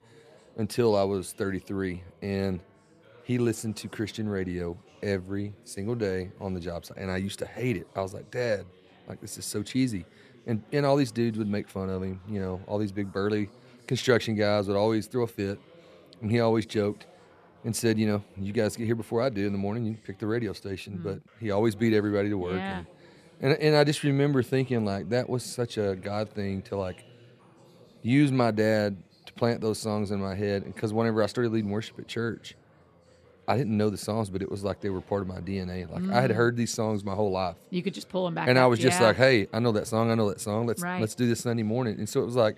until I was 33. And he listened to Christian radio every single day on the job site. And I used to hate it. I was like, Dad like this is so cheesy and and all these dudes would make fun of him you know all these big burly construction guys would always throw a fit and he always joked and said you know you guys get here before I do in the morning you can pick the radio station mm-hmm. but he always beat everybody to work yeah. and, and and i just remember thinking like that was such a god thing to like use my dad to plant those songs in my head and cuz whenever i started leading worship at church i didn't know the songs but it was like they were part of my dna like mm-hmm. i had heard these songs my whole life you could just pull them back and up, i was just yeah. like hey i know that song i know that song let's right. let's do this sunday morning and so it was